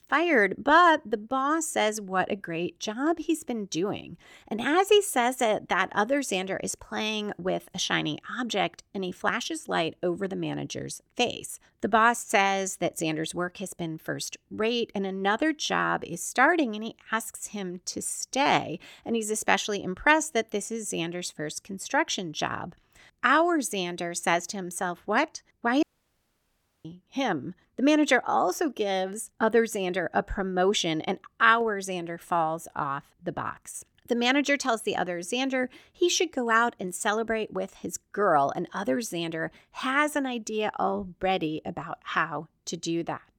fired but the boss says what a great job he's been doing and as he says it that other xander is playing with a shiny object and he flashes light over the manager's face the boss says that Xander's work has been first rate and another job is starting, and he asks him to stay. And he's especially impressed that this is Xander's first construction job. Our Xander says to himself, What? Why Him. The manager also gives other Xander a promotion, and our Xander falls off the box. The manager tells the other Xander he should go out and celebrate with his girl and other Xander has an idea already about how to do